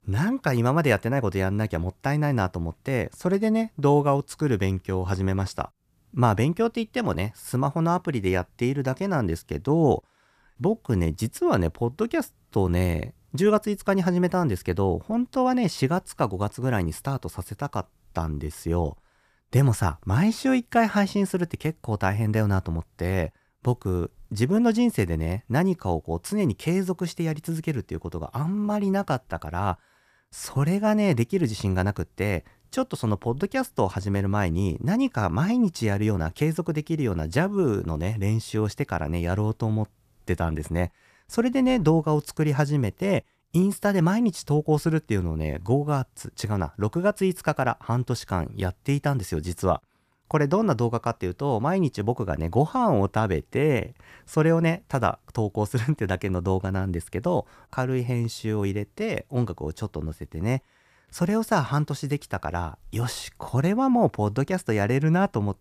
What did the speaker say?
なんか今までやってないことやんなきゃもったいないなと思ってそれでね動画をを作る勉強を始めましたまあ勉強って言ってもねスマホのアプリでやっているだけなんですけど僕ね実はねポッドキャストね10月5日に始めたんですけど本当はね4月月かか5月ぐらいにスタートさせたかったっんですよでもさ毎週1回配信するって結構大変だよなと思って僕自分の人生でね何かをこう常に継続してやり続けるっていうことがあんまりなかったからそれがねできる自信がなくってちょっとそのポッドキャストを始める前に何か毎日やるような継続できるようなジャブのね練習をしてからねやろうと思ってたんですね。それでね動画を作り始めてインスタで毎日投稿するっていうのをね5月違うな6月5日から半年間やっていたんですよ実はこれどんな動画かっていうと毎日僕がねご飯を食べてそれをねただ投稿するっていうだけの動画なんですけど軽い編集を入れて音楽をちょっと載せてねそれをさ半年できたからよしこれはもうポッドキャストやれるなと思